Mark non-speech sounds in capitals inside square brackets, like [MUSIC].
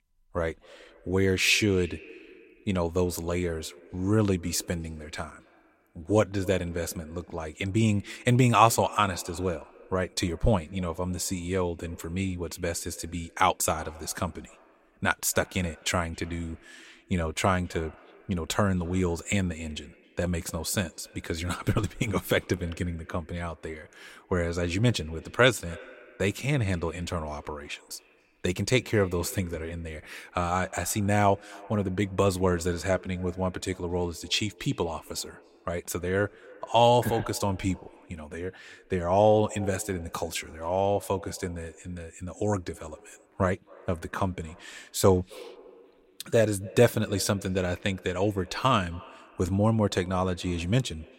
right? Where should you know those layers really be spending their time? What does that investment look like? And being and being also honest as well. Right to your point, you know, if I'm the CEO, then for me, what's best is to be outside of this company, not stuck in it trying to do, you know, trying to, you know, turn the wheels and the engine. That makes no sense because you're not really being effective in getting the company out there. Whereas, as you mentioned, with the president, they can handle internal operations, they can take care of those things that are in there. Uh, I, I see now one of the big buzzwords that is happening with one particular role is the chief people officer. Right, so they're all focused [LAUGHS] on people. You know, they're they're all invested in the culture. They're all focused in the in the in the org development, right, of the company. So that is definitely something that I think that over time, with more and more technology, as you mentioned,